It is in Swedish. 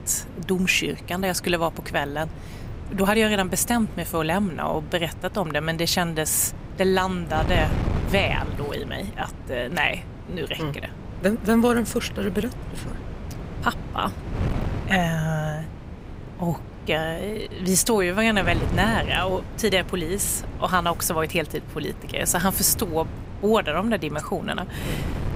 domkyrkan där jag skulle vara på kvällen. Då hade jag redan bestämt mig för att lämna och berättat om det, men det kändes, det landade väl då i mig att eh, nej, nu räcker mm. det. Vem, vem var den första du berättade för? Pappa. Eh, och vi står ju varandra väldigt nära och tidigare polis och han har också varit heltid politiker så han förstår båda de där dimensionerna. Mm.